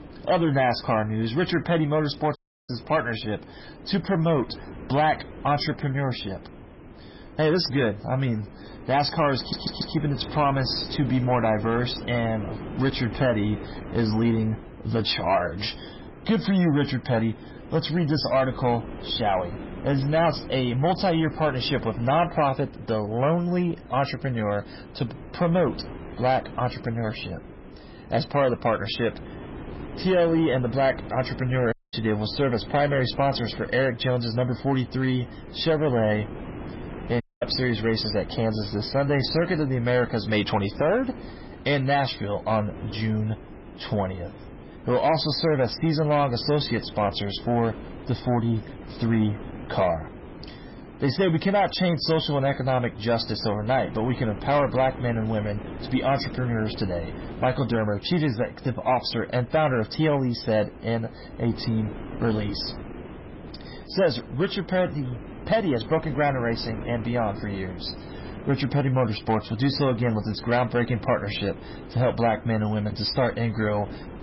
Other NASCAR news Richard Petty Motorsports announces partnership to promote black entrepreneurship. Hey, this is good. I mean, NASCAR is keeping its promise to be more diverse, and Richard Petty is leading the charge. Good for you, Richard Petty. Let's read this article, shall we? It has announced a multi year partnership with nonprofit The Lonely Entrepreneur to promote black entrepreneurship. As part of the partnership, TLE and the Black Entrepreneur Initiative will serve as primary sponsors for Eric Jones' number 43 Chevrolet in Cup Series races at Kansas this Sunday, Circuit of the Americas May 23rd, and Nashville on June 20th. It will also serve as season long associate sponsors for the 43 car. They say we cannot change social and economic justice overnight, but we can empower black men and women to be entrepreneurs today. Michael Dermer, chief executive officer and founder of TLE, said in a team release. Says Richard Petty, Petty has broken ground in racing and beyond for years. Richard Petty Motorsports will do so again with its groundbreaking partnership to help black men and women to start and grow